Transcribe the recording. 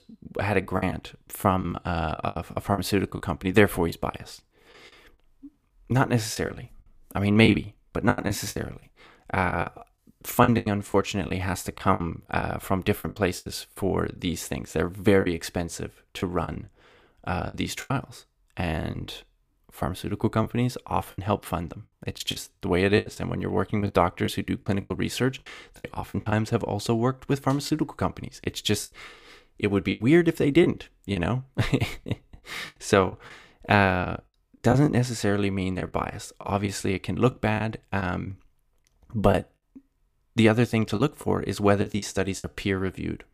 had a grant from uh, a, a pharmaceutical company. Therefore, he's biased. Not necessarily. I mean, maybe, but not necessarily. Uh, funding, unfortunately, has to come uh, from different places for these things. They're very expensive to run uh, these trials, and. Pharmaceutical companies often help fund them. It's just the way it is. And when you're working with doctors who do clinical research, they oftentimes have also worked with pharmaceutical companies. It's just, it would be weird if they didn't, you know? so, uh, doesn't necessarily mean they're biased. Obviously, it can look bad. Um, but the other thing to look for is whether these studies are peer reviewed,